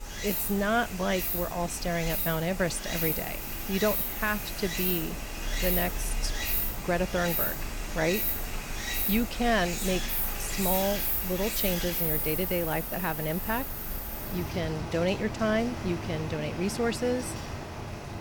It's not like we're all staring at Mount Everest every day. You don't have to be the next Greta Thunberg, right? You can make small little changes in your day to day life that have an impact. You can donate your time. You can donate resources.